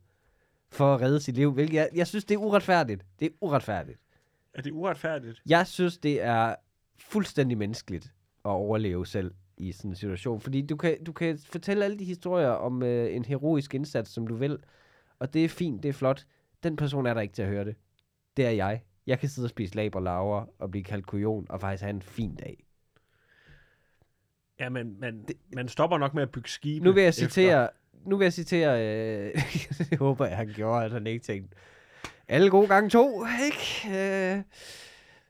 for at redde sit liv. Hvilket jeg, jeg synes, det er uretfærdigt. Det er uretfærdigt. Er det uretfærdigt? Jeg synes, det er fuldstændig menneskeligt at overleve selv i sådan en situation. Fordi du kan, du kan fortælle alle de historier om øh, en heroisk indsats, som du vil. Og det er fint, det er flot. Den person er der ikke til at høre det. Det er jeg. Jeg kan sidde og spise laber og laver og blive kaldt kujon og faktisk have en fin dag. Ja, men man, det, man stopper nok med at bygge skibe. Nu vil jeg efter. citere... Nu vil jeg citere... Øh, jeg håber, jeg har gjort, det han ikke tænkte. Alle gode gange to, ikke?